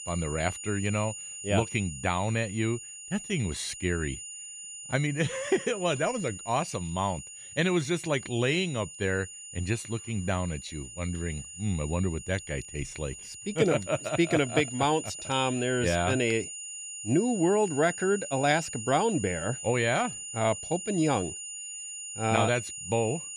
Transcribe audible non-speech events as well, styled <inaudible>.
on the rafter you know yeah. looking down at you that thing was scary i mean it <laughs> was well, that was an awesome mount and it was just like laying up there and just looking down at you, wondering, mm, I wonder what that guy tastes like. Speaking of <laughs> speaking of big mounts, Tom, there's yeah. been a new world record Alaska brown bear. Oh yeah, uh, Pope and Young. Uh, now that's Bo. Uh,